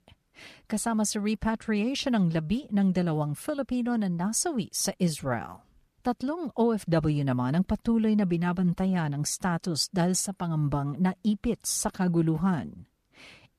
Kasama sa repatriation ang labi ng dalawang Filipino na nasawi sa Israel. Tatlong OFW naman ang patuloy na binabantayan ng status dahil sa pangambang na ipit sa kaguluhan.